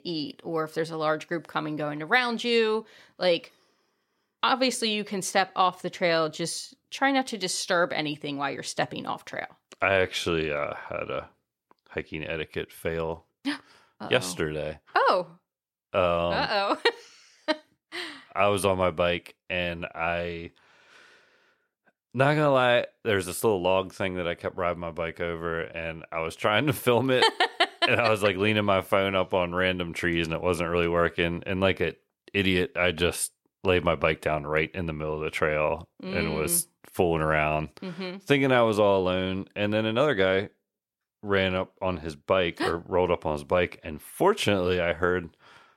eat or if there's a large group coming going around you like obviously you can step off the trail just try not to disturb anything while you're stepping off trail i actually uh, had a hiking etiquette fail uh-oh. yesterday oh um, oh i was on my bike and i not gonna lie there's this little log thing that i kept riding my bike over and i was trying to film it and i was like leaning my phone up on random trees and it wasn't really working and like an idiot i just laid my bike down right in the middle of the trail mm. and was fooling around mm-hmm. thinking i was all alone and then another guy Ran up on his bike or rolled up on his bike. And fortunately, I heard